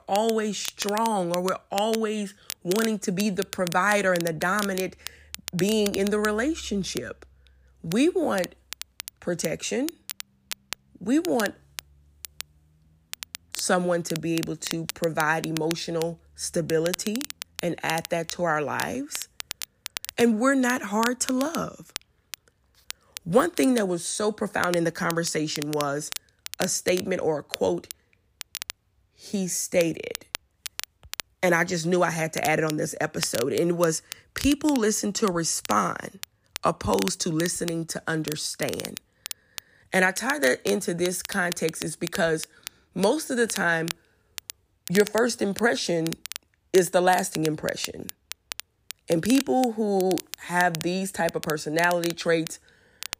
always strong, or we're always wanting to be the provider and the dominant being in the relationship. We want protection, we want someone to be able to provide emotional stability and add that to our lives. And we're not hard to love. One thing that was so profound in the conversation was a statement or a quote he stated. And I just knew I had to add it on this episode. And it was people listen to respond, opposed to listening to understand. And I tie that into this context is because most of the time, your first impression is the lasting impression and people who have these type of personality traits